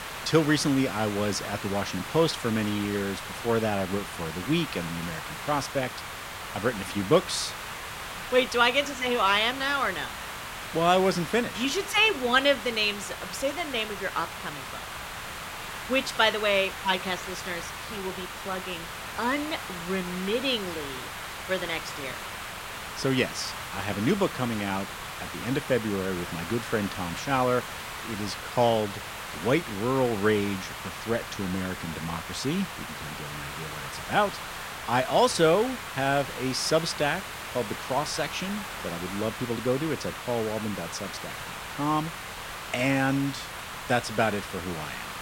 Till recently I was at the Washington Post for many years. Before that I wrote for The Week and The American Prospect. I've written a few books. Wait, do I get to say who I am now or no? Well, I wasn't finished. You should say one of the names say the name of your upcoming book, which by the way, podcast listeners, he will be plugging unremittingly for the next year. So yes, I have a new book coming out. At the end of February, with my good friend Tom Schaller. It is called White Rural Rage The Threat to American Democracy. You can kind of get an idea what it's about. I also have a substack called The Cross Section that I would love people to go to. It's at paulwaldman.substack.com. And that's about it for who I am.